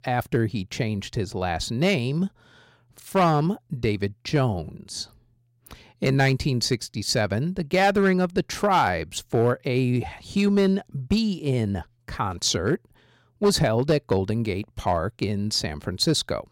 after he changed his last name from David Jones. In 1967, the Gathering of the Tribes for a Human Be In concert was held at Golden Gate Park in San Francisco.